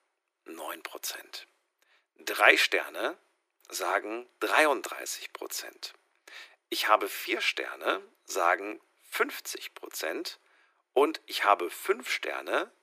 9%. Drei Sterne sagen 33%. Ich habe vier Sterne sagen 50%. Und ich habe fünf Sterne,